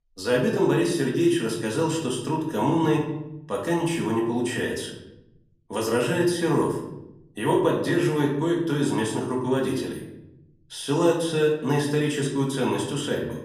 За обедом Борис Сергеевич рассказал, что с труд коммунной пока ничего не получается. Возражает Серов. Его поддерживает кое-кто из местных руководителей ссылаются на историческую ценность усадьбы.